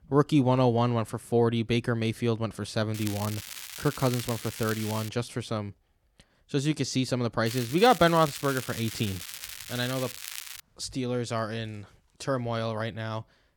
Rookie 101 went for 40. Baker Mayfield went for 71. Kirk Cousins went for 31, just for some, so as you can see, some of the prices. We got Ben Roethlisberger for 18. And I know the Steelers are in turmoil right now,